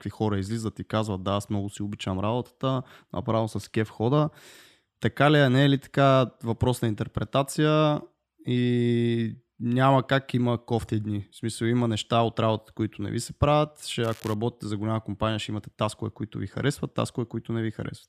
хора излизат и казват, да, аз много си обичам работата, направо с кеф хода. Така ли е? Не е ли така въпрос на интерпретация? И няма как има кофти дни. В смисъл има неща от работата, които не ви се правят. Ще, ако работите за голяма компания, ще имате таскове, които ви харесват, таскове, които не ви